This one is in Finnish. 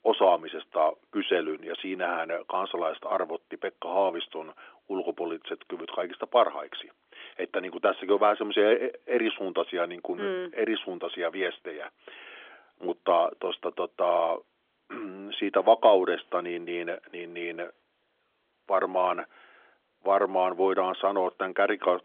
osaamisesta kyselyn, ja siinähän kansalaista arvotti Pekka Haaviston ulkopoliittiset kyvyt kaikista parhaiksi. Että niin kuin tässäkin on vähän semmoisia erisuuntaisia niin hmm. eri viestejä. Mutta tosta, tota, siitä vakaudesta niin, niin, niin, niin, varmaan, varmaan voidaan sanoa tämän